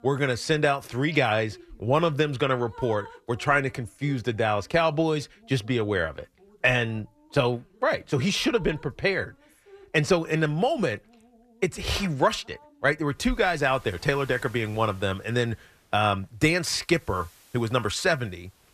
we're going to send out three guys. One of them's going to report. We're trying to confuse the Dallas Cowboys. Just be aware of it." And so, right. So he should have been prepared. And so in the moment it's, he rushed it, right? There were two guys out there, Taylor Decker being one of them, and then um, Dan Skipper, who was number seventy,